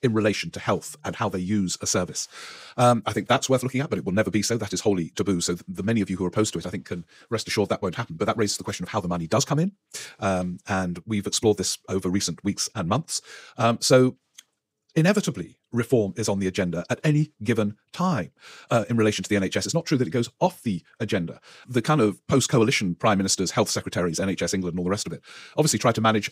in relation to health and how they use a service. Um, I think that's worth looking at, but it will never be so. That is wholly taboo. So, the, the many of you who are opposed to it, I think, can rest assured that won't happen. But that raises the question of how the money does come in. Um, and we've explored this over recent weeks and months. Um, so, inevitably reform is on the agenda at any given time uh, in relation to the nhs it's not true that it goes off the agenda the kind of post coalition prime ministers health secretaries nhs england and all the rest of it obviously try to manage